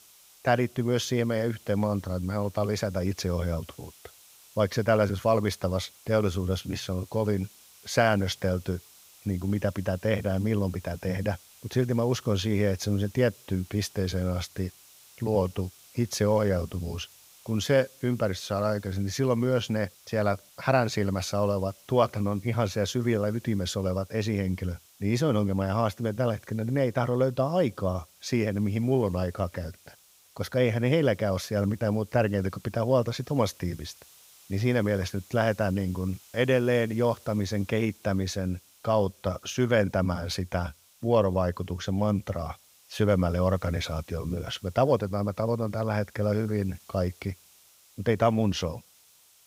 tämä liittyy myös siihen meidän yhteen mantraan, että me halutaan lisätä itseohjautuvuutta. Vaikka se tällaisessa valmistavassa teollisuudessa, missä on kovin säännöstelty, niin kuin, mitä pitää tehdä ja milloin pitää tehdä, mutta silti mä uskon siihen, että se on se tiettyyn pisteeseen asti luotu itseohjautuvuus, kun se ympäristö saa aikaisin, niin silloin myös ne siellä herän silmässä olevat tuotannon ihan siellä syvillä ytimessä olevat esihenkilö, niin isoin ongelma ja haaste tällä hetkellä, niin ne ei tahdo löytää aikaa siihen, mihin mulla on aikaa käyttää. Koska eihän ne heilläkään ole siellä mitään muuta tärkeintä kuin pitää huolta sitten omasta tiimistä. Niin siinä mielessä nyt lähdetään niin kuin edelleen johtamisen kehittämisen kautta syventämään sitä vuorovaikutuksen mantraa syvemmälle organisaatioon myös. Me tavoitetaan, me tavoitan tällä hetkellä hyvin kaikki, mutta ei tämä mun si,